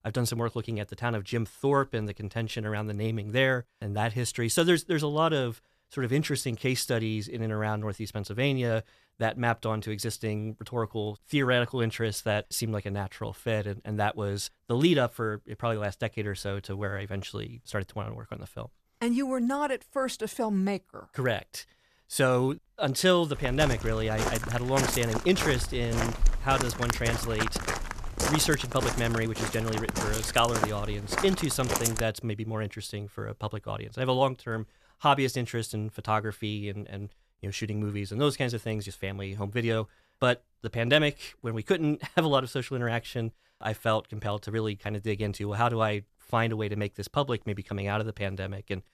I've done some work looking at the town of Jim Thorpe and the contention around the naming there and that history. So there's there's a lot of Sort of interesting case studies in and around Northeast Pennsylvania that mapped onto existing rhetorical theoretical interests that seemed like a natural fit, and, and that was the lead up for probably the last decade or so to where I eventually started to want to work on the film. And you were not at first a filmmaker, correct? So until the pandemic, really, I, I had a long-standing interest in how does one translate research in public memory, which is generally written for a scholarly audience, into something that's maybe more interesting for a public audience. I have a long term. Hobbyist interest in photography and and you know shooting movies and those kinds of things, just family home video. But the pandemic, when we couldn't have a lot of social interaction, I felt compelled to really kind of dig into well, how do I find a way to make this public, maybe coming out of the pandemic, and